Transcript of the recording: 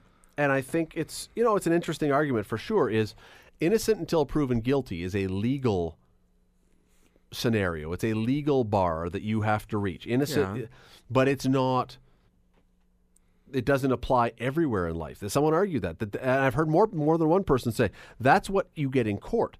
and I think it's, you know, it's an interesting argument for sure, is innocent until proven guilty is a legal scenario. It's a legal bar that you have to reach. Innocent, yeah. but it's not, it doesn't apply everywhere in life. Someone argued that. that and I've heard more, more than one person say, that's what you get in court.